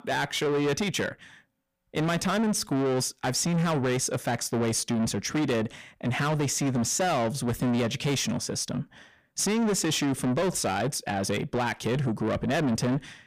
actually a teacher. In my time in schools, I've seen how race affects the way students are treated and how they see themselves within the educational system. Seeing this issue from both sides, as a black kid who grew up in Edmonton,